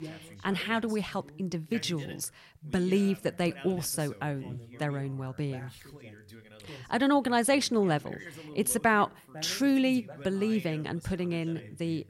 and how do we help individuals believe that they also own their own well-being at an organizational level it's about truly believing and putting in the